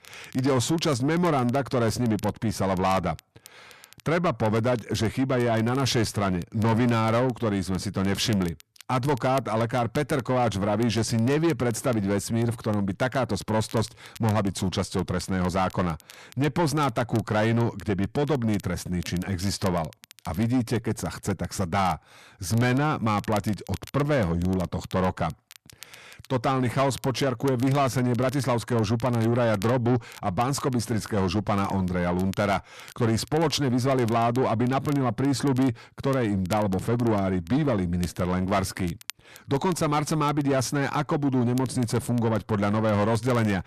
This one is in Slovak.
Ide o súčasť memoranda, ktoré s nimi podpísala vláda. Treba povedať, že chyba je aj na našej strane, novinárov, ktorí sme si to nevšimli. Advokát a lekár Peter Kováč vraví, že si nevie predstaviť vesmír, v ktorom by takáto sprostosť mohla byť súčasťou trestného zákona. Nepozná takú krajinu, kde by podobný trestný čin existoval a vidíte, keď sa chce, tak sa dá. Zmena má platiť od 1. júla tohto roka. Totálny chaos počiarkuje vyhlásenie bratislavského župana Juraja Drobu a banskobistrického župana Ondreja Luntera, ktorí spoločne vyzvali vládu, aby naplnila prísľuby, ktoré im dal vo februári bývalý minister Lengvarský. Do konca marca má byť jasné, ako budú nemocnice fungovať podľa nového rozdelenia,